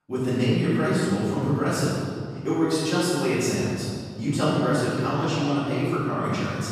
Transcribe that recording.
with the Name Your Price tool from Progressive. It works just the way it sounds. You tell Progressive how much you want to pay for car insurance,